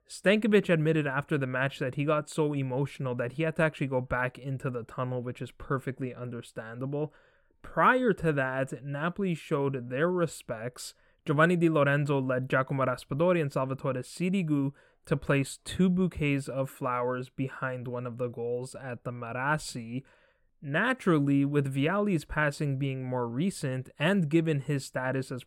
Stankovic admitted after the match that he got so emotional that he had to actually go back into the tunnel which is perfectly understandable. Prior to that, Napoli showed their respects. Giovanni Di Lorenzo led Giacomo Raspadori and Salvatore Sirigu to place two bouquets of flowers behind one of the goals at the Marassi. Naturally, with Vialli's passing being more recent, and given his status as